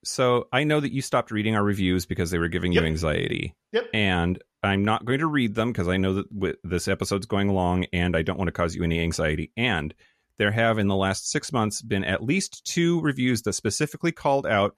so i know that you stopped reading our reviews because they were giving yep. you anxiety Yep. and i'm not going to read them because i know that w- this episode's going along and i don't want to cause you any anxiety and there have in the last six months been at least two reviews that specifically called out